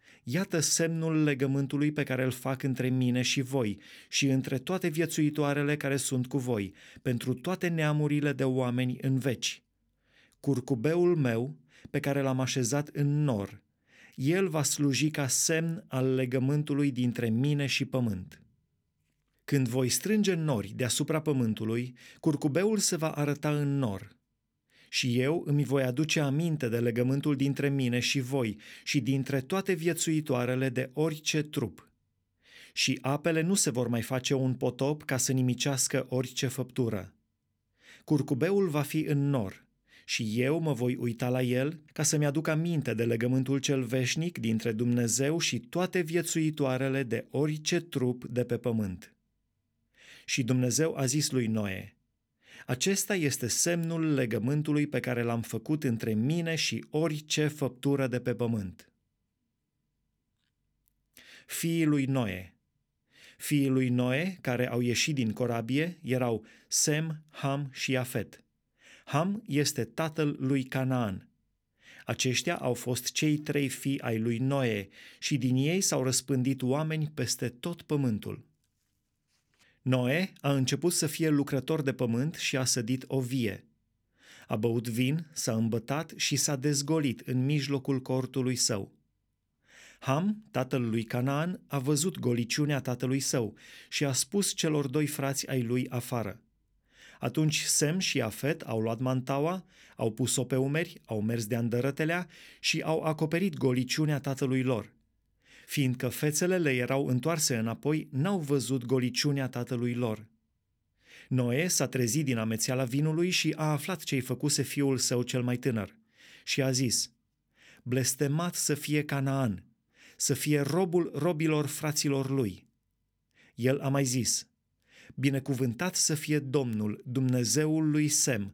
Iată semnul legământului pe care îl fac între mine și voi și între toate viețuitoarele care sunt cu voi, pentru toate neamurile de oameni în veci. Curcubeul meu, pe care l-am așezat în nor, el va sluji ca semn al legământului dintre mine și pământ. Când voi strânge nori deasupra pământului, curcubeul se va arăta în nor. Și eu îmi voi aduce aminte de legământul dintre mine și voi, și dintre toate viețuitoarele de orice trup. Și apele nu se vor mai face un potop ca să nimicească orice făptură. Curcubeul va fi în nor, și eu mă voi uita la el ca să-mi aduc aminte de legământul cel veșnic dintre Dumnezeu și toate viețuitoarele de orice trup de pe pământ. Și Dumnezeu a zis lui Noe. Acesta este semnul legământului pe care l-am făcut între mine și orice făptură de pe pământ. Fiii lui Noe Fiii lui Noe, care au ieșit din corabie, erau Sem, Ham și Afet. Ham este tatăl lui Canaan. Aceștia au fost cei trei fii ai lui Noe și din ei s-au răspândit oameni peste tot pământul. Noe a început să fie lucrător de pământ și a sădit o vie. A băut vin, s-a îmbătat și s-a dezgolit în mijlocul cortului său. Ham, tatăl lui Canaan, a văzut goliciunea tatălui său și a spus celor doi frați ai lui afară. Atunci Sem și Afet au luat mantaua, au pus-o pe umeri, au mers de-a și au acoperit goliciunea tatălui lor. Fiindcă fețele le erau întoarse înapoi, n-au văzut goliciunea tatălui lor. Noe s-a trezit din amețeala vinului și a aflat ce-i făcuse fiul său cel mai tânăr, și a zis: Blestemat să fie Canaan, să fie robul robilor fraților lui. El a mai zis: Binecuvântat să fie Domnul Dumnezeul lui Sem,